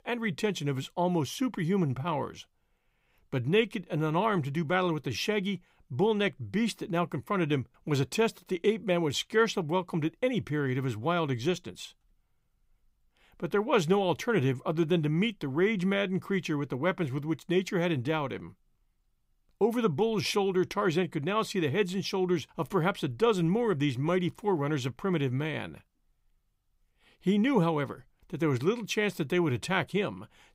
and retention of his almost superhuman powers. But naked and unarmed to do battle with the shaggy, bull necked beast that now confronted him was a test that the ape man would scarcely have welcomed at any period of his wild existence. But there was no alternative other than to meet the rage maddened creature with the weapons with which nature had endowed him. Over the bull's shoulder, Tarzan could now see the heads and shoulders of perhaps a dozen more of these mighty forerunners of primitive man. He knew, however, that there was little chance that they would attack him,